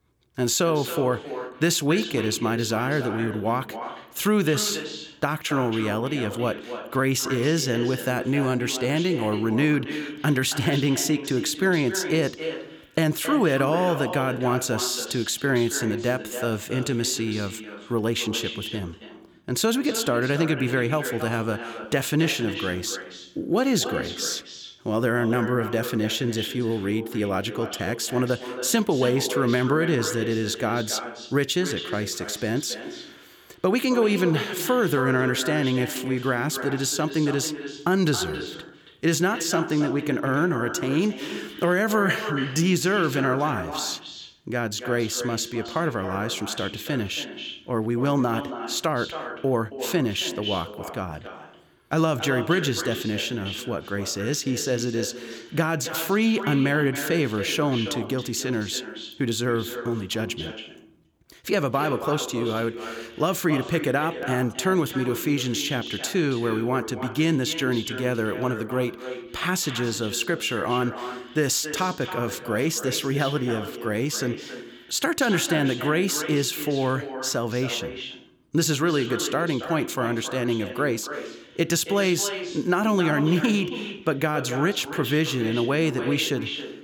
And so, for this week, it is my desire that we would walk through this doctrinal reality of what grace is, and with that new understanding or renewed understanding, seek to experience it, and through it, all that God wants us to experience in the depth of intimacy of relationship with Him. And so, as we get started, I think it would be very helpful to have a definition of grace. What is grace? Well, there are a number of definitions if you will read theological texts. One of the simple ways to remember it is that it is God's riches at Christ's expense. But we can go even further in our understanding if we grasp that it is something that is undeserved. It is not something that we can earn or attain or ever deserve in our lives. God's grace must be a part of our lives from start to finish or we will not start or finish the walk with god i love jerry bridge's definition of what grace is he says it is god's free unmerited favor shown to guilty sinners who deserve only judgment if you have a bible close to you i would love for you to pick it up and turn with me to ephesians chapter 2 where we want to begin this journey together at one of the great passages of scripture on this topic of grace this reality of grace and start to understand that grace is for salvation this is really a good starting point for our understanding of grace it displays not only our need but god's rich provision in a way that we should